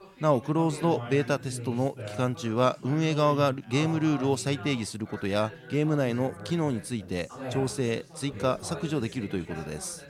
なおクローズドベータテストの期間中は運営側がゲームルールを再定義することやゲーム内の機能について調整追加削除できるということです